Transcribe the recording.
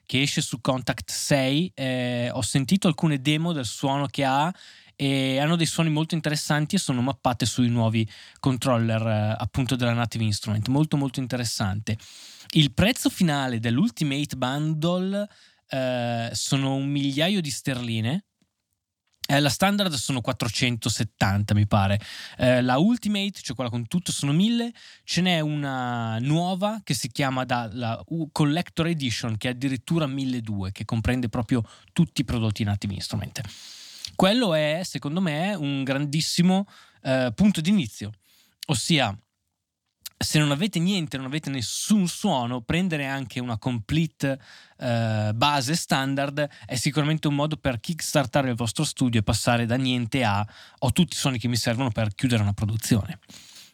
che esce su Contact 6, eh, ho sentito alcune demo del suono che ha e hanno dei suoni molto interessanti e sono mappate sui nuovi controller eh, appunto della Native Instrument, molto molto interessante. Il prezzo finale dell'Ultimate Bundle eh, sono un migliaio di sterline, la standard sono 470 mi pare, eh, la Ultimate, cioè quella con tutto, sono 1000, ce n'è una nuova che si chiama Dalla Collector Edition che è addirittura 1200, che comprende proprio tutti i prodotti in Attimi strumenti. Quello è, secondo me, un grandissimo eh, punto di inizio, ossia... Se non avete niente, non avete nessun suono, prendere anche una complete eh, base standard è sicuramente un modo per kickstartare il vostro studio e passare da niente a ho tutti i suoni che mi servono per chiudere una produzione.